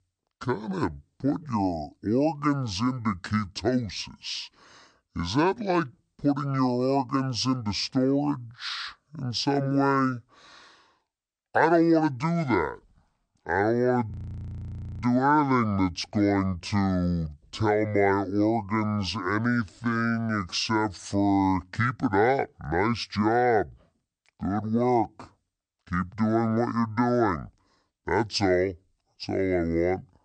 kind of put your organs into ketosis is that like putting your organs into storage in some way I don't want to do that. I don't want to do anything that's going to tell my organs anything except for keep it up. Nice job. Good work. Keep doing what you're doing. That's all. That's all I want.